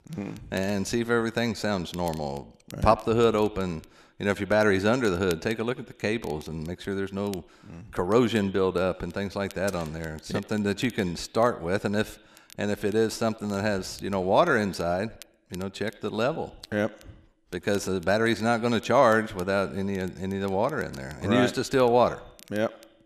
mm-hmm. and see if everything sounds normal. Right. Pop the hood open. You know if your battery's under the hood, take a look at the cables and make sure there's no mm-hmm. corrosion build up and things like that on there. It's yeah. Something that you can start with and if and if it is something that has, you know, water inside, you know, check the level. Yep. Because the battery's not going to charge without any any of the water in there. And use distilled water. Yep.